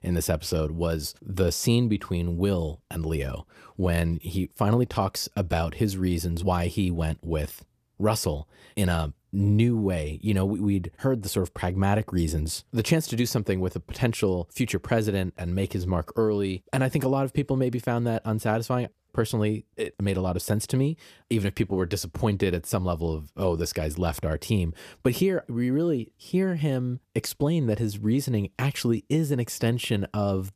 in this episode was the scene between will and Leo when he finally talks about his reasons why he went with Russell in a new way. you know we'd heard the sort of pragmatic reasons, the chance to do something with a potential future president and make his mark early. and I think a lot of people maybe found that unsatisfying. Personally, it made a lot of sense to me, even if people were disappointed at some level of, oh, this guy's left our team. But here, we really hear him explain that his reasoning actually is an extension of